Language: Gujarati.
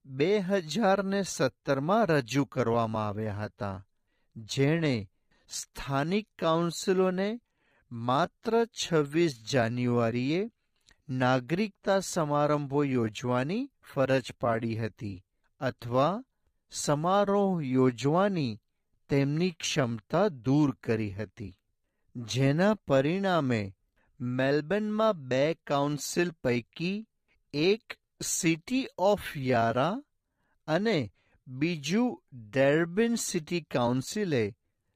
બે હજાર ને સત્તરમાં રજૂ કરવામાં આવ્યા હતા જેણે સ્થાનિક કાઉન્સિલોને માત્ર છવ્વીસ જાન્યુઆરીએ નાગરિકતા સમારંભો યોજવાની ફરજ પાડી હતી અથવા સમારોહ યોજવાની તેમની ક્ષમતા દૂર કરી હતી જેના પરિણામે મેલબર્નમાં બે કાઉન્સિલ પૈકી એક સિટી ઓફ યારા અને બીજું ડેરબિન સિટી કાઉન્સિલે